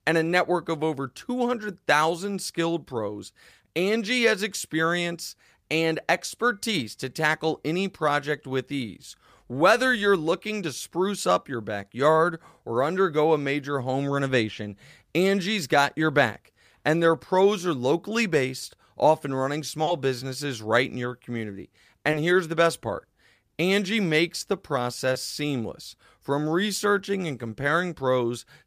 and a network of over 200,000 skilled pros, Angie has experience and expertise to tackle any project with ease. Whether you're looking to spruce up your backyard or undergo a major home renovation, Angie's got your back. And their pros are locally based, often running small businesses right in your community. And here's the best part Angie makes the process seamless from researching and comparing pros